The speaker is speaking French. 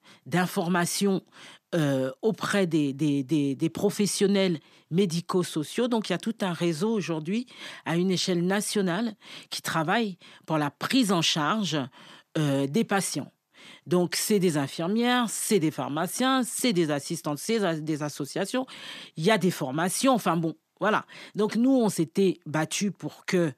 d'informations euh, auprès des, des, des, des professionnels médico-sociaux. Donc, il y a tout un réseau aujourd'hui à une échelle nationale qui travaille pour la prise en charge. Euh, des patients. Donc, c'est des infirmières, c'est des pharmaciens, c'est des assistantes, c'est des associations. Il y a des formations. Enfin bon, voilà. Donc, nous, on s'était battu pour que,